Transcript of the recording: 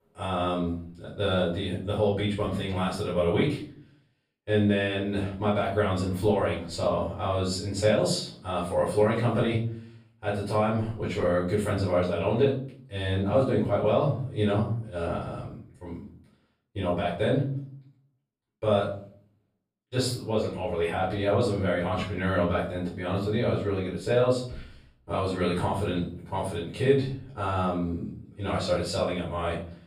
the the the whole beach bum thing lasted about a week, and then my background's in flooring, so I was in sales uh, for a flooring company at the time, which were good friends of ours that owned it, and I was doing quite well, you know, um, from you know, back then, but just wasn't overly happy. I wasn't very entrepreneurial back then, to be honest with you, I was really good at sales. I was a really confident, confident kid. Um, you know, I started selling at my,